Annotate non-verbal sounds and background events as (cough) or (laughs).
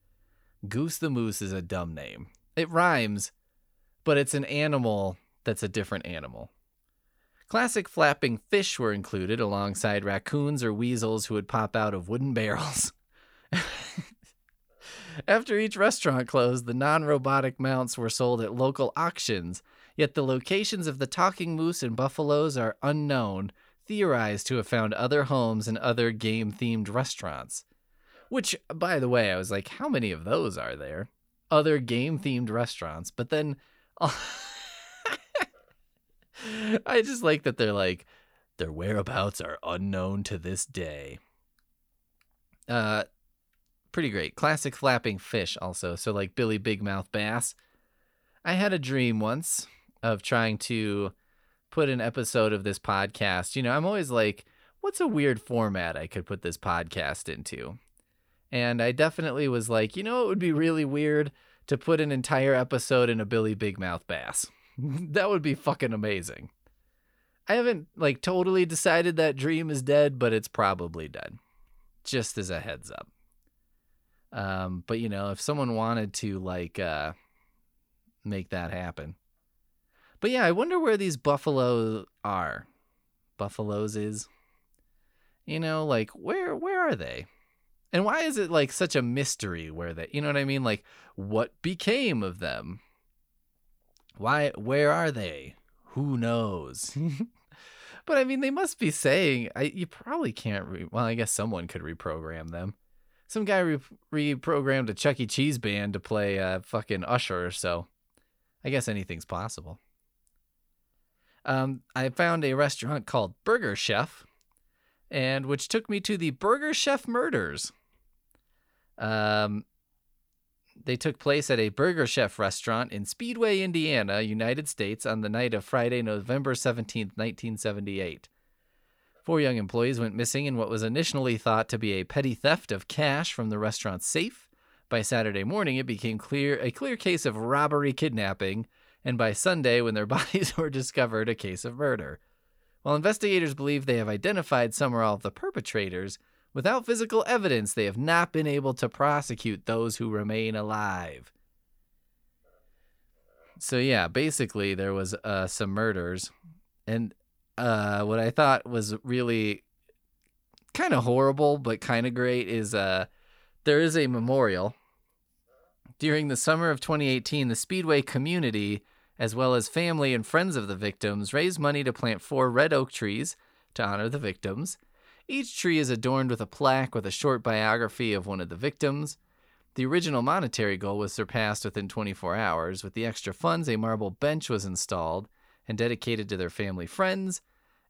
Goose the Moose is a dumb name. It rhymes, but it's an animal that's a different animal. Classic flapping fish were included, alongside raccoons or weasels who would pop out of wooden barrels. (laughs) After each restaurant closed, the non robotic mounts were sold at local auctions, yet the locations of the talking moose and buffaloes are unknown. Theorized to have found other homes and other game themed restaurants. Which, by the way, I was like, how many of those are there? Other game themed restaurants, but then oh, (laughs) I just like that they're like their whereabouts are unknown to this day. Uh pretty great. Classic flapping fish, also, so like Billy Big Mouth Bass. I had a dream once of trying to Put an episode of this podcast, you know. I'm always like, what's a weird format I could put this podcast into? And I definitely was like, you know, it would be really weird to put an entire episode in a Billy Big Mouth bass. (laughs) that would be fucking amazing. I haven't like totally decided that dream is dead, but it's probably dead. Just as a heads up. Um, but you know, if someone wanted to like uh, make that happen. But yeah, I wonder where these buffaloes are. Buffaloes is, you know, like where where are they, and why is it like such a mystery where they? You know what I mean? Like what became of them? Why? Where are they? Who knows? (laughs) but I mean, they must be saying, I, You probably can't. Re- well, I guess someone could reprogram them. Some guy re- reprogrammed a Chuck E. Cheese band to play a uh, fucking Usher, so I guess anything's possible. Um, i found a restaurant called burger chef and which took me to the burger chef murders um, they took place at a burger chef restaurant in speedway indiana united states on the night of friday november seventeenth nineteen seventy eight four young employees went missing in what was initially thought to be a petty theft of cash from the restaurant's safe by saturday morning it became clear a clear case of robbery kidnapping and by sunday when their bodies were discovered a case of murder while investigators believe they have identified some or all of the perpetrators without physical evidence they have not been able to prosecute those who remain alive so yeah basically there was uh, some murders and uh, what i thought was really kind of horrible but kind of great is uh, there is a memorial during the summer of 2018, the Speedway community, as well as family and friends of the victims, raised money to plant four red oak trees to honor the victims. Each tree is adorned with a plaque with a short biography of one of the victims. The original monetary goal was surpassed within 24 hours, with the extra funds a marble bench was installed and dedicated to their family friends.